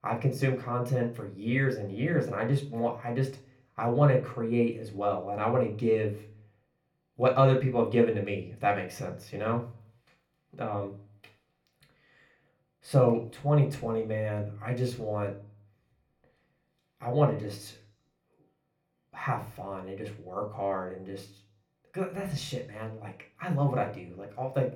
I've consumed content for years and years, and I just want—I just—I want to create as well, and I want to give what other people have given to me, if that makes sense, you know. Um. So twenty twenty, man, I just want—I want to just have fun and just work hard and just—that's the shit, man. Like I love what I do, like all like